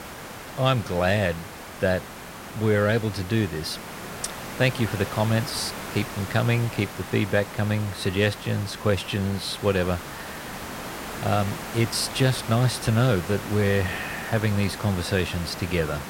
I'm glad that. We're able to do this. Thank you for the comments. Keep them coming, keep the feedback coming, suggestions, questions, whatever. Um, it's just nice to know that we're having these conversations together.